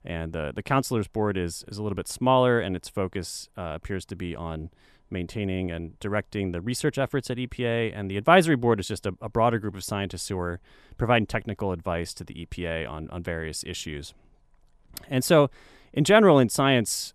And the the Counselors Board is is a little bit smaller, and its focus uh, appears to be on. Maintaining and directing the research efforts at EPA. And the advisory board is just a, a broader group of scientists who are providing technical advice to the EPA on, on various issues. And so, in general, in science,